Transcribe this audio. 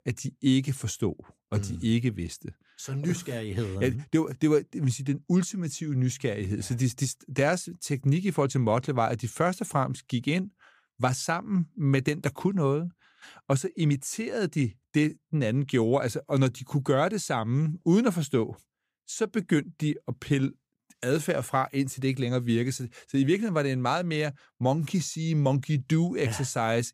at de ikke forstod, og mm. de ikke vidste. Så nysgerrighed, ja, Det var, det var det, siger, den ultimative nysgerrighed. Ja. Så de, de, deres teknik i forhold til var, at de først og fremmest gik ind, var sammen med den, der kunne noget, og så imiterede de det, den anden gjorde. Altså, og når de kunne gøre det samme, uden at forstå, så begyndte de at pille adfærd fra indtil det ikke længere virker så, så i virkeligheden var det en meget mere monkey see monkey do exercise